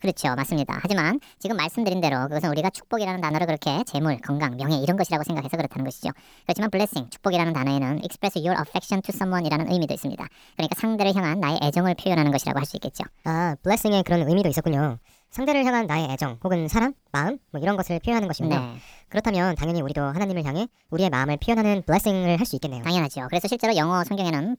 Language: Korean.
그렇죠. 맞습니다. 하지만 지금 말씀드린 대로 그것은 우리가 축복이라는 단어를 그렇게 재물, 건강, 명예 이런 것이라고 생각해서 그렇다는 것이지요. 그렇지만 blessing 축복이라는 단어에는 express your affection to someone이라는 의미도 있습니다. 그러니까 상대를 향한 나의 애정을 표현하는 것이라고 할수 있겠죠. 아, blessing의 그런 의미도 있었군요. 상대를 향한 나의 애정 혹은 사랑 마음 뭐 이런 것을 표현하는 것이군요. 네. 그렇다면 당연히 우리도 하나님을 향해 우리의 마음을 표현하는 blessing을 할수 있겠네요. 당연하지요. 그래서 실제로 영어 성경에는